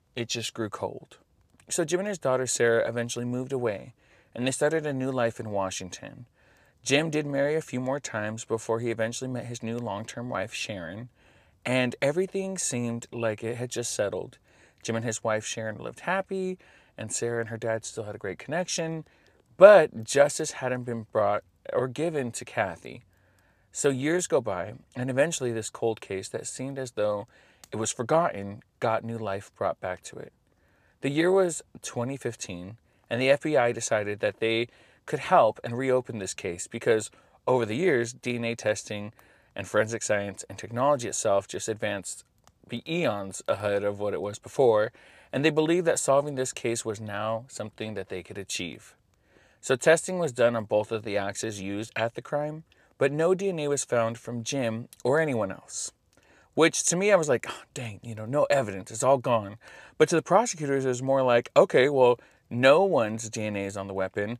It just grew cold. So Jim and his daughter Sarah eventually moved away and they started a new life in Washington. Jim did marry a few more times before he eventually met his new long term wife Sharon and everything seemed like it had just settled. Jim and his wife Sharon lived happy and Sarah and her dad still had a great connection, but justice hadn't been brought or given to Kathy. So years go by and eventually this cold case that seemed as though it was forgotten, got new life brought back to it. The year was 2015, and the FBI decided that they could help and reopen this case because over the years, DNA testing and forensic science and technology itself just advanced the eons ahead of what it was before, and they believed that solving this case was now something that they could achieve. So testing was done on both of the axes used at the crime, but no DNA was found from Jim or anyone else which to me i was like, oh, dang, you know, no evidence. it's all gone. but to the prosecutors, it was more like, okay, well, no one's dna is on the weapon.